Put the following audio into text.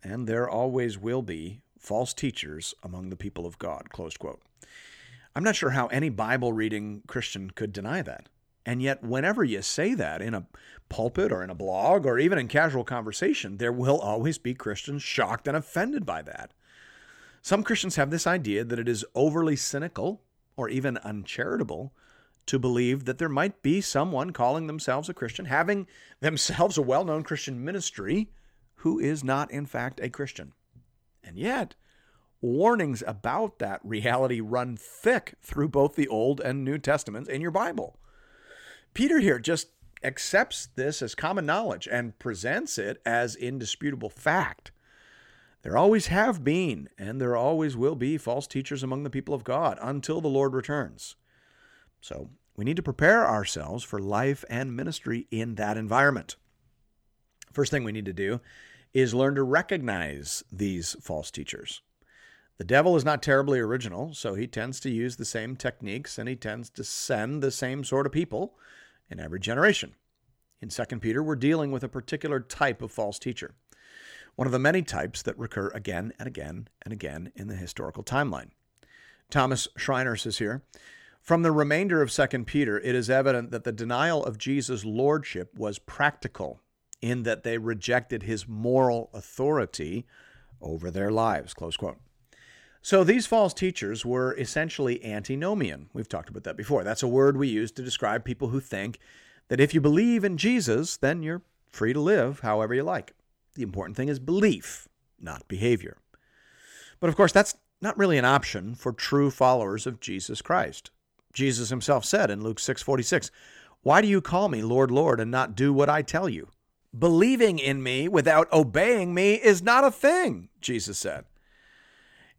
and there always will be, false teachers among the people of God. Close quote. I'm not sure how any Bible reading Christian could deny that. And yet, whenever you say that in a pulpit or in a blog or even in casual conversation, there will always be Christians shocked and offended by that. Some Christians have this idea that it is overly cynical. Or even uncharitable to believe that there might be someone calling themselves a Christian, having themselves a well known Christian ministry, who is not in fact a Christian. And yet, warnings about that reality run thick through both the Old and New Testaments in your Bible. Peter here just accepts this as common knowledge and presents it as indisputable fact there always have been and there always will be false teachers among the people of god until the lord returns so we need to prepare ourselves for life and ministry in that environment first thing we need to do is learn to recognize these false teachers. the devil is not terribly original so he tends to use the same techniques and he tends to send the same sort of people in every generation in second peter we're dealing with a particular type of false teacher. One of the many types that recur again and again and again in the historical timeline. Thomas Schreiner says here, from the remainder of 2 Peter, it is evident that the denial of Jesus' lordship was practical in that they rejected his moral authority over their lives. Close quote. So these false teachers were essentially antinomian. We've talked about that before. That's a word we use to describe people who think that if you believe in Jesus, then you're free to live however you like. The important thing is belief, not behavior. But of course, that's not really an option for true followers of Jesus Christ. Jesus himself said in Luke 6, 46, Why do you call me Lord, Lord, and not do what I tell you? Believing in me without obeying me is not a thing, Jesus said.